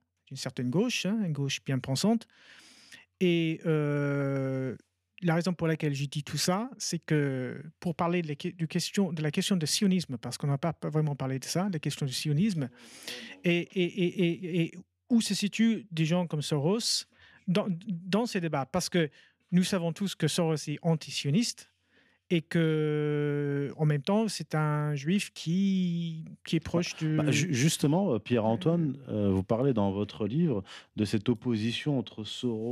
une certaine gauche, hein, une gauche bien pensante et euh, la raison pour laquelle j'ai dit tout ça, c'est que, pour parler de la question de la question du sionisme, parce qu'on n'a pas vraiment parlé de ça, la question du sionisme, et, et, et, et, et où se situent des gens comme Soros dans, dans ces débats Parce que nous savons tous que Soros est anti-sioniste et que en même temps, c'est un juif qui, qui est proche bah, du... Bah, justement, Pierre-Antoine, euh, vous parlez dans votre livre de cette opposition entre